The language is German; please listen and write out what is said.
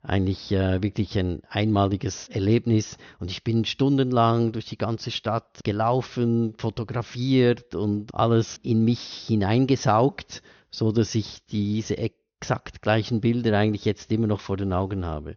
eigentlich äh, wirklich ein einmaliges Erlebnis und ich bin stundenlang durch die ganze Stadt gelaufen, fotografiert und alles in mich hineingesaugt, so dass ich diese Ecke Exakt gleichen Bilder eigentlich jetzt immer noch vor den Augen habe.